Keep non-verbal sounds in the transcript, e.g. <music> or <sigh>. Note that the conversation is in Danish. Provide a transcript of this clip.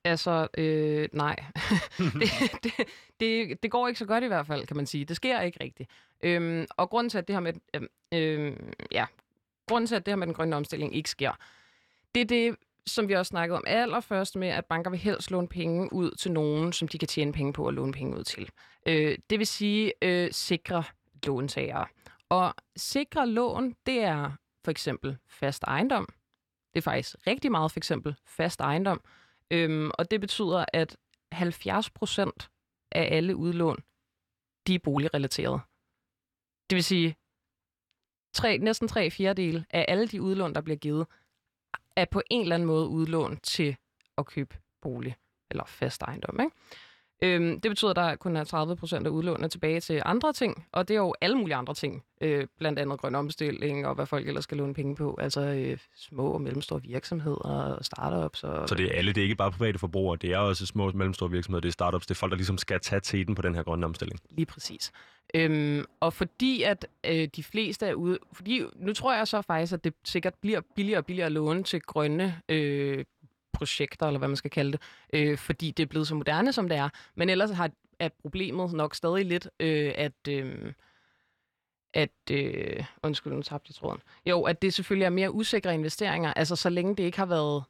altså, øh, nej. <laughs> det, det, det, det går ikke så godt i hvert fald, kan man sige. Det sker ikke rigtigt. Øhm, og grund til, at det her med den grønne omstilling ikke sker, det er det som vi også snakkede om allerførst med, at banker vil helst låne penge ud til nogen, som de kan tjene penge på at låne penge ud til. Øh, det vil sige øh, sikre låntagere. Og sikre lån, det er for eksempel fast ejendom. Det er faktisk rigtig meget for eksempel fast ejendom. Øh, og det betyder, at 70% af alle udlån, de er boligrelaterede. Det vil sige tre, næsten tre fjerdedel af alle de udlån, der bliver givet, er på en eller anden måde udlånt til at købe bolig eller fast ejendom. Ikke? Øhm, det betyder, at der kun er 30 procent af udlånet tilbage til andre ting, og det er jo alle mulige andre ting, øh, blandt andet grøn omstilling og hvad folk ellers skal låne penge på, altså øh, små og mellemstore virksomheder og startups. Og, så det er alle, det er ikke bare private forbrugere, det er også små og mellemstore virksomheder, det er startups, det er folk, der ligesom skal tage til den på den her grønne omstilling. Lige præcis. Øhm, og fordi at øh, de fleste er ude, fordi nu tror jeg så faktisk, at det sikkert bliver billigere og billigere at låne til grønne øh, projekter, eller hvad man skal kalde det, øh, fordi det er blevet så moderne, som det er. Men ellers har, er problemet nok stadig lidt, øh, at... Øh, at øh, undskyld, at, undskyld, nu Jo, at det selvfølgelig er mere usikre investeringer. Altså, så længe det ikke har været